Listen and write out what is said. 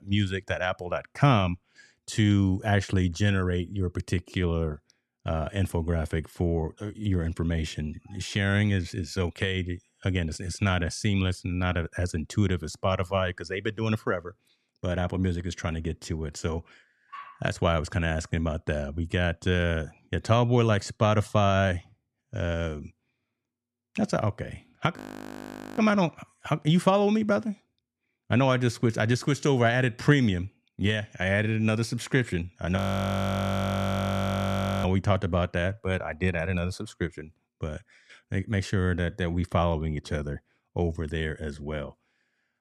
to actually generate your particular uh, infographic for your information. Sharing is, is okay. Again, it's, it's not as seamless and not as intuitive as Spotify because they've been doing it forever, but Apple Music is trying to get to it. So that's why I was kind of asking about that. We got uh, a tall boy like Spotify. Uh, that's a, okay. How come I don't? How, are you following me brother? I know I just switched. I just switched over. I added premium. Yeah. I added another subscription. I know we talked about that, but I did add another subscription, but make, make sure that, that we following each other over there as well.